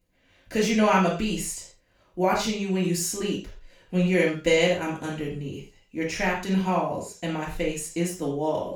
you know I'm a beast, watching you when you sleep. When you're in bed, I'm underneath. You're trapped in halls, and my face is the